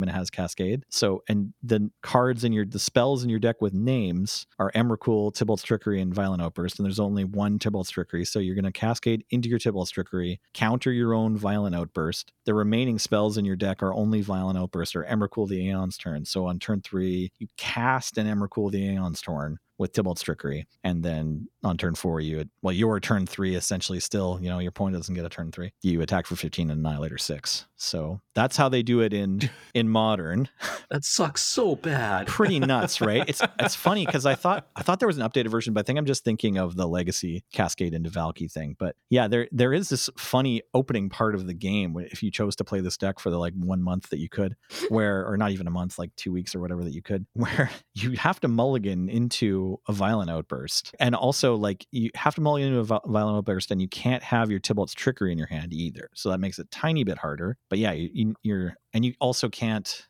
and it has cascade. So, and the cards in your the spells in your deck with names are Emrakul, Tibalt's Trickery, and Violent Outburst. And there's only one Tibalt's Trickery, so you're going to cascade into your Tibalt's Trickery, counter your own Violent Outburst. The remaining spells in your deck are only Violent Outburst or Emrakul, the Aeon's Turn. So on turn three, you cast an Emrakul, the Aeon's Turn with Tybalt's trickery and then on turn 4 you would well your turn 3 essentially still you know your point doesn't get a turn 3 you attack for 15 and annihilator 6 so that's how they do it in in modern that sucks so bad pretty nuts right it's it's funny cuz i thought i thought there was an updated version but i think i'm just thinking of the legacy cascade into valky thing but yeah there there is this funny opening part of the game if you chose to play this deck for the like one month that you could where or not even a month like 2 weeks or whatever that you could where you have to mulligan into a violent outburst and also like you have to mull you into a violent outburst and you can't have your tibalt's trickery in your hand either so that makes it a tiny bit harder but yeah you, you're and you also can't